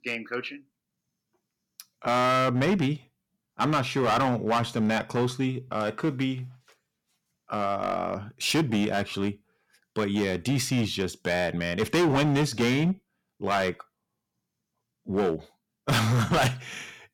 game coaching? Uh Maybe. I'm not sure. I don't watch them that closely. Uh, it could be. Uh Should be actually. But yeah, DC is just bad, man. If they win this game, like, whoa, like.